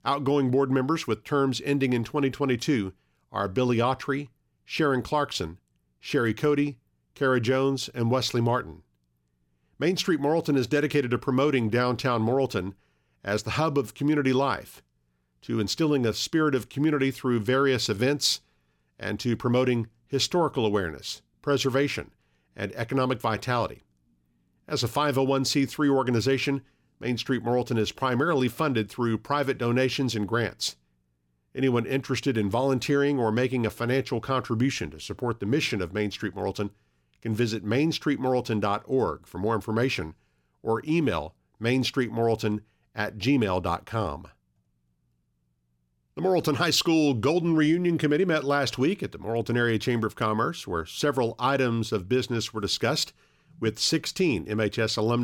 outgoing board members with terms ending in 2022 are billy autry sharon clarkson sherry cody kara jones and wesley martin main street Morleton is dedicated to promoting downtown morrilton as the hub of community life to instilling a spirit of community through various events and to promoting historical awareness preservation and economic vitality as a 501c3 organization Main Street Moralton is primarily funded through private donations and grants. Anyone interested in volunteering or making a financial contribution to support the mission of Main Street Moralton can visit mainstreetmoralton.org for more information or email mainstreetmoralton at gmail.com. The Moralton High School Golden Reunion Committee met last week at the Moralton Area Chamber of Commerce, where several items of business were discussed with 16 MHS